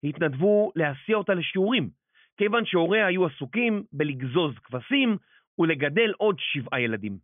התנדבו להסיע אותה לשיעורים, כיוון שהוריה היו עסוקים בלגזוז כבשים ולגדל עוד שבעה ילדים.